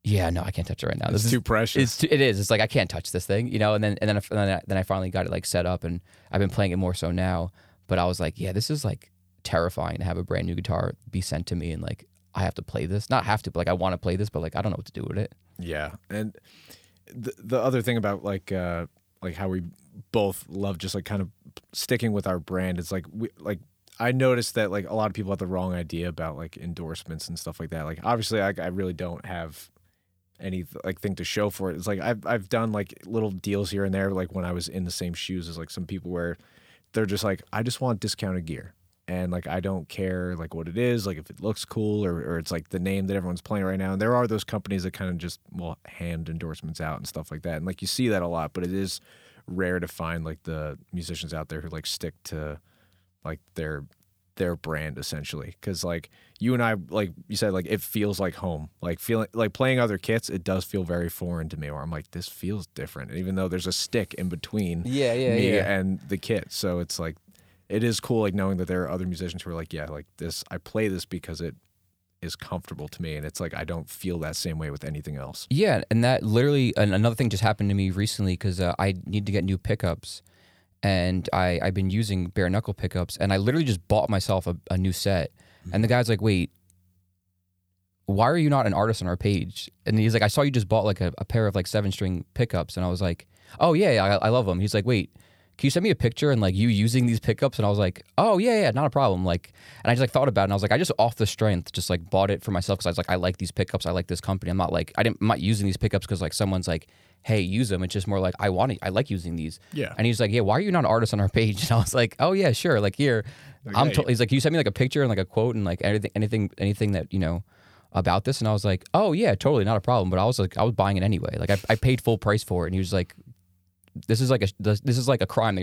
yeah no i can't touch it right now it's This is too precious it's, it's too, it is it's like i can't touch this thing you know and then and then and then, I, then i finally got it like set up and i've been playing it more so now but I was like, yeah, this is like terrifying to have a brand new guitar be sent to me and like I have to play this. Not have to, but like I want to play this, but like I don't know what to do with it. Yeah. And the the other thing about like uh like how we both love just like kind of sticking with our brand. It's like we like I noticed that like a lot of people have the wrong idea about like endorsements and stuff like that. Like obviously I, I really don't have any like thing to show for it. It's like I've I've done like little deals here and there, like when I was in the same shoes as like some people where they're just like, I just want discounted gear. And like, I don't care, like, what it is, like, if it looks cool or, or it's like the name that everyone's playing right now. And there are those companies that kind of just will hand endorsements out and stuff like that. And like, you see that a lot, but it is rare to find like the musicians out there who like stick to like their their brand essentially because like you and i like you said like it feels like home like feeling like playing other kits it does feel very foreign to me or i'm like this feels different and even though there's a stick in between yeah, yeah me yeah. and the kit so it's like it is cool like knowing that there are other musicians who are like yeah like this i play this because it is comfortable to me and it's like i don't feel that same way with anything else yeah and that literally and another thing just happened to me recently because uh, i need to get new pickups and I have been using bare knuckle pickups, and I literally just bought myself a, a new set. And the guy's like, "Wait, why are you not an artist on our page?" And he's like, "I saw you just bought like a, a pair of like seven string pickups," and I was like, "Oh yeah, yeah I, I love them." He's like, "Wait, can you send me a picture and like you using these pickups?" And I was like, "Oh yeah, yeah, not a problem." Like, and I just like thought about, it and I was like, I just off the strength, just like bought it for myself because I was like, I like these pickups, I like this company. I'm not like I didn't might using these pickups because like someone's like. Hey, use them. It's just more like I want to I like using these. Yeah. And he's like, Yeah, why are you not an artist on our page? And I was like, Oh yeah, sure. Like here. Like, I'm to- hey. He's like, Can You sent me like a picture and like a quote and like anything anything anything that, you know, about this. And I was like, Oh yeah, totally, not a problem. But I was like, I was buying it anyway. Like I, I paid full price for it and he was like this is like a this is like a crime that